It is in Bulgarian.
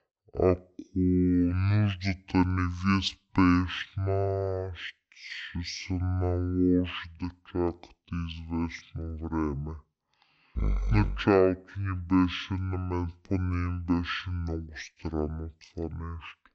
ако нуждата не ви е спешна, ще се наложи да чакате известно време. Mm-hmm. Началото ни беше, на мен поне им беше много странно това